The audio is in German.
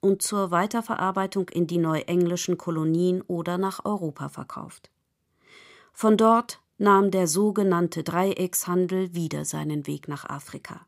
und zur Weiterverarbeitung in die neuenglischen Kolonien oder nach Europa verkauft. Von dort nahm der sogenannte Dreieckshandel wieder seinen Weg nach Afrika.